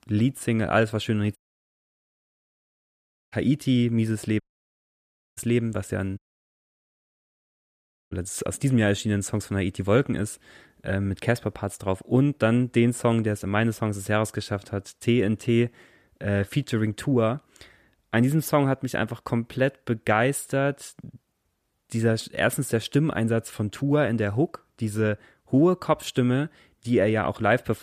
Lead-Single, Alles war schön und nichts Haiti, Mieses Leben Mieses Leben, was ja ein äh, oder des aus diesem Jahr erschienenen Songs von Haiti Wolken ist, äh, mit Casper Parts drauf und dann den Song, der es in meine Songs des Jahres geschafft hat, TNT, Uh, featuring Tua. An diesem Song hat mich einfach komplett begeistert. Dieser, erstens der Stimmeinsatz von Tua in der Hook. Diese hohe Kopfstimme, die er ja auch live